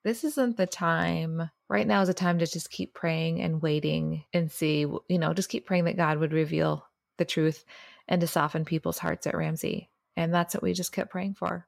this isn't the time. Right now is a time to just keep praying and waiting and see, you know, just keep praying that God would reveal the truth and to soften people's hearts at Ramsey. And that's what we just kept praying for.